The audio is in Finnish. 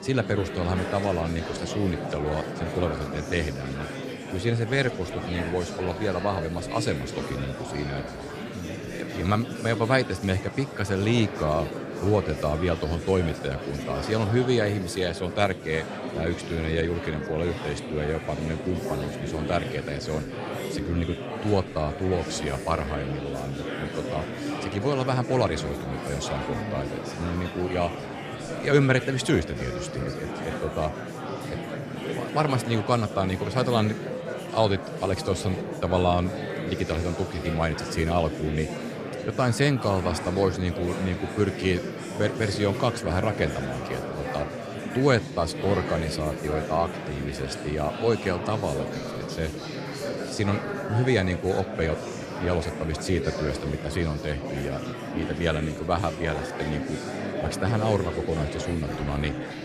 sillä perusteella me tavallaan niin sitä suunnittelua sen tulevaisuuteen tehdään, niin Kyllä siinä se verkosto niin kuin voisi olla vielä vahvemmassa asemassa toki niin kuin siinä, että mä, mä jopa väitän, että me ehkä pikkasen liikaa luotetaan vielä tuohon toimittajakuntaan. Siellä on hyviä ihmisiä ja se on tärkeää tämä yksityinen ja julkinen puoli yhteistyö ja jopa tämmöinen kumppanuus, niin se on tärkeää ja se on, se kyllä niin kuin, tuottaa tuloksia parhaimmillaan, mutta mut, tota, sekin voi olla vähän polarisoitunutta jossain kohtaa, mm. että et niin kuin ja, ja ymmärrettävistä syistä tietysti, että et, et, tota, varmasti kannattaa, jos ajatellaan autit, Alex, tuossa on tavallaan digitaaliseton tukkikin mainitsit siinä alkuun, niin jotain sen kaltaista voisi niin pyrkiä versioon kaksi vähän rakentamaankin, että tota, tuettaisiin organisaatioita aktiivisesti ja oikealla tavalla, että, et siinä on hyviä niin kuin oppeja siitä työstä, mitä siinä on tehty ja niitä vielä vähän vielä sitten niin vaikka tähän aurakokonaisuuteen suunnattuna, niin